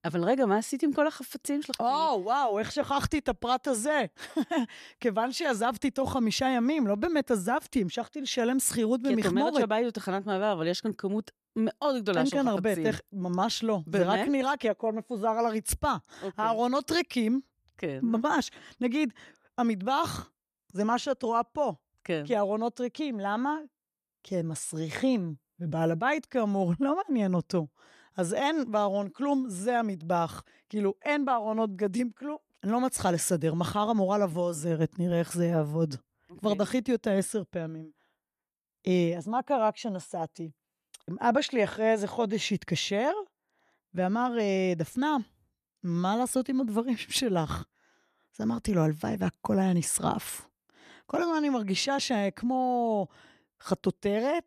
אבל רגע, מה עשית עם כל החפצים שלך? או, וואו, איך שכחתי את הפרט הזה. כיוון שעזבתי תוך חמישה ימים, לא באמת עזבתי, המשכתי לשלם שכירות במכמורת. כי במחמורת. את אומרת שהבית הוא תחנת מעבר, אבל יש כאן כמות מאוד גדולה אין של כן חפצים. כן, כן, הרבה, תכף, ממש לא. זה רק נראה כי הכל מפוזר על הרצפה. Okay. הארונות ריקים. כן. ממש. נגיד, המטבח זה מה שאת רואה פה. כן. כי הארונות ריקים, למה? כי הם מסריחים. ובעל הבית כאמור, לא מעניין אותו. אז אין בארון כלום, זה המטבח. כאילו, אין בארונות בגדים כלום, אני לא מצליחה לסדר. מחר אמורה לבוא עוזרת, נראה איך זה יעבוד. כבר okay. דחיתי אותה עשר פעמים. אז מה קרה כשנסעתי? אבא שלי אחרי איזה חודש התקשר, ואמר, דפנה, מה לעשות עם הדברים שלך? אז אמרתי לו, הלוואי והכל היה נשרף. כל הזמן אני מרגישה שכמו